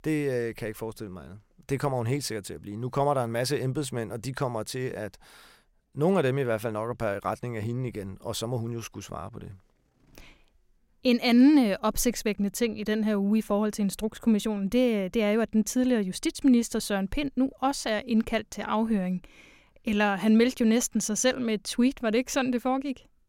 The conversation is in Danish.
det kan jeg ikke forestille mig. Det kommer hun helt sikkert til at blive. Nu kommer der en masse embedsmænd, og de kommer til at nogle af dem i hvert fald nok er på retning af hende igen, og så må hun jo skulle svare på det. En anden ø, opsigtsvækkende ting i den her uge i forhold til instrukskommissionen, det, det er jo, at den tidligere justitsminister Søren Pind nu også er indkaldt til afhøring. Eller han meldte jo næsten sig selv med et tweet. Var det ikke sådan, det foregik?